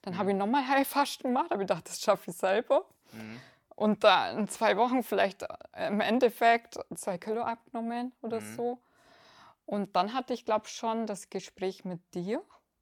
Dann mhm. habe ich nochmal Heilfasten gemacht, habe ich dachte, das schaffe ich selber. Mhm. Und dann in zwei Wochen vielleicht im Endeffekt zwei Kilo abgenommen oder mhm. so. Und dann hatte ich glaube schon das Gespräch mit dir,